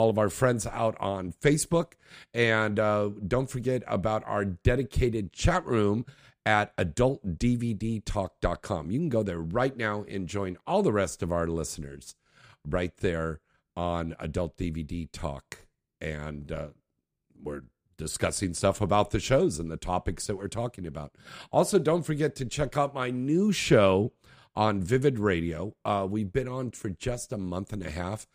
of our friends out on Facebook. And uh don't forget about our dedicated chat room at adultdvdtalk.com. You can go there right now and join all the rest of our listeners right there on Adult DVD talk. And uh we're Discussing stuff about the shows and the topics that we're talking about. Also, don't forget to check out my new show on Vivid Radio. Uh, we've been on for just a month and a half,